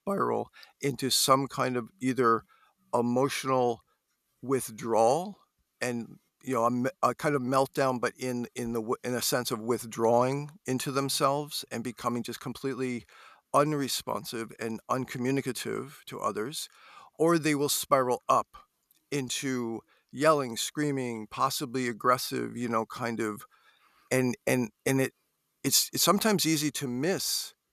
into some kind of either emotional withdrawal and you know a, a kind of meltdown, but in in the in a sense of withdrawing into themselves and becoming just completely unresponsive and uncommunicative to others or they will spiral up into yelling screaming possibly aggressive you know kind of and and and it it's, it's sometimes easy to miss